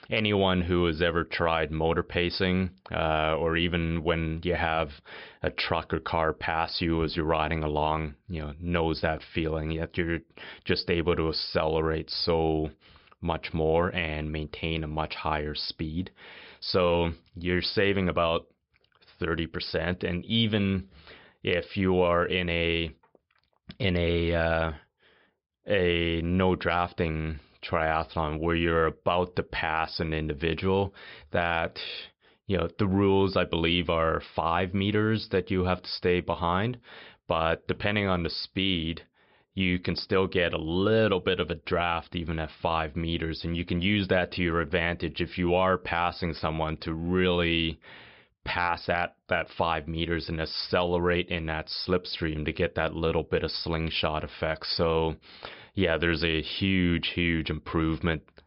Anyone who has ever tried motor pacing uh, or even when you have a truck or car pass you as you're riding along you know knows that feeling yet you're just able to accelerate so much more and maintain a much higher speed. So you're saving about thirty percent, and even if you are in a in a uh, a no drafting triathlon where you're about to pass an individual, that you know the rules I believe are five meters that you have to stay behind, but depending on the speed. You can still get a little bit of a draft even at five meters, and you can use that to your advantage if you are passing someone to really pass at that five meters and accelerate in that slipstream to get that little bit of slingshot effect. So, yeah, there's a huge, huge improvement